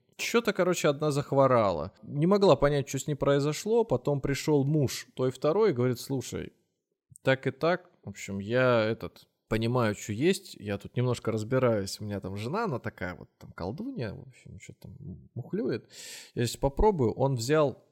что-то короче одна захворала, не могла понять, что с ней произошло. Потом пришел муж той второй и говорит: "Слушай, так и так, в общем, я этот понимаю, что есть, я тут немножко разбираюсь. У меня там жена, она такая вот, там колдунья, в общем, что-то там мухлюет. Я сейчас попробую". Он взял,